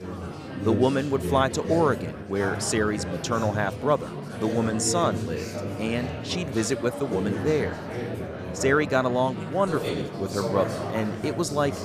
The woman would fly to Oregon, where Sari's maternal half brother, the woman's son, lived, and she'd visit with the woman there. Sari got along wonderfully with her brother, and it was like